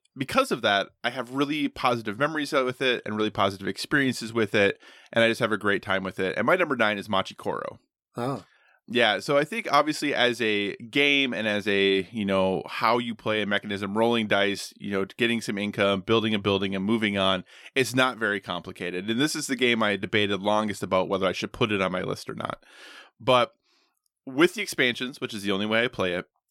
because of that, I have really positive memories with it and really positive experiences with it, and I just have a great time with it. And my number nine is Machikoro. Oh. Yeah, so I think obviously, as a game and as a, you know, how you play a mechanism, rolling dice, you know, getting some income, building a building and moving on, it's not very complicated. And this is the game I debated longest about whether I should put it on my list or not. But with the expansions, which is the only way I play it,